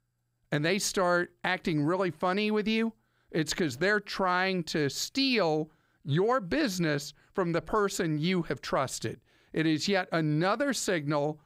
and they start acting really funny with you it's cuz they're trying to steal your business from the person you have trusted it is yet another signal